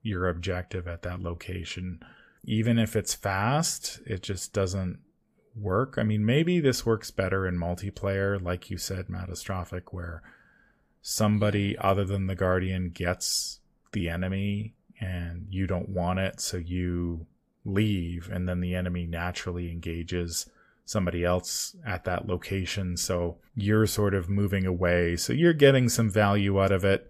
your objective at that location. Even if it's fast, it just doesn't work. I mean, maybe this works better in multiplayer, like you said, Catastrophic, where somebody other than the Guardian gets the enemy and you don't want it, so you leave. And then the enemy naturally engages somebody else at that location, so you're sort of moving away, so you're getting some value out of it.